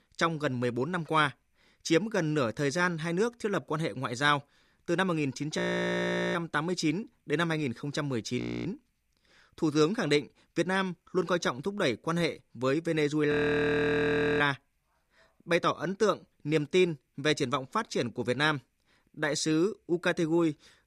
trong gần 14 năm qua, chiếm gần nửa thời gian hai nước thiết lập quan hệ ngoại giao từ năm 1989 đến năm 2019. Thủ tướng khẳng định Việt Nam luôn coi trọng thúc đẩy quan hệ với Venezuela. Bày tỏ ấn tượng, niềm tin về triển vọng phát triển của Việt Nam, đại sứ Ukategui